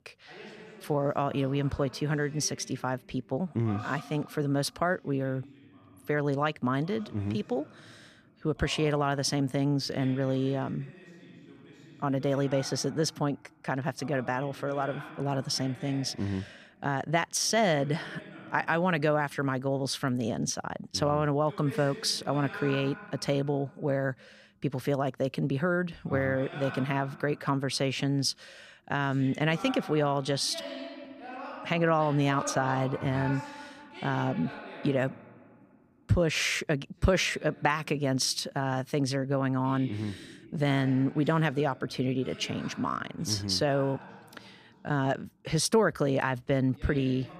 For all, you know, we employ two hundred and sixty-five people. Mm-hmm. I think, for the most part, we are fairly like-minded mm-hmm. people who appreciate a lot of the same things, and really, um, on a daily basis, at this point, kind of have to go to battle for a lot of a lot of the same things. Mm-hmm. Uh, that said, I, I want to go after my goals from the inside. Mm-hmm. So I want to welcome folks. I want to create a table where people feel like they can be heard, mm-hmm. where they can have great conversations, um, and I think if we all just Hang it all on the outside, and um, you know, push push back against uh, things that are going on. Mm-hmm. Then we don't have the opportunity to change minds. Mm-hmm. So uh, historically, I've been pretty.